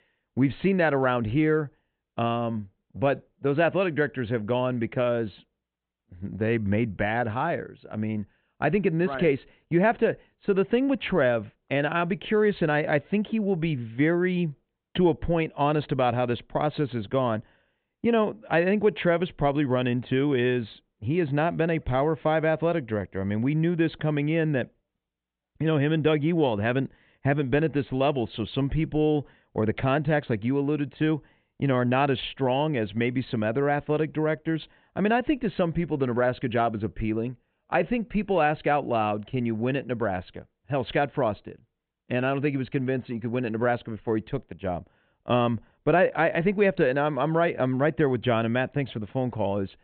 we've seen that around here. Um, but those athletic directors have gone because they made bad hires. I mean, I think in this right. case you have to. So the thing with Trev, and I'll be curious, and I, I think he will be very to a point honest about how this process has gone. You know, I think what Travis probably run into is he has not been a power five athletic director. I mean, we knew this coming in that, you know, him and Doug Ewald haven't haven't been at this level. So some people or the contacts like you alluded to, you know, are not as strong as maybe some other athletic directors. I mean, I think to some people the Nebraska job is appealing. I think people ask out loud, can you win at Nebraska? Hell, Scott Frost did. And I don't think he was convinced that you could win at Nebraska before he took the job. Um, but I, I think we have to and I'm, I'm, right, I'm right there with john and matt thanks for the phone call is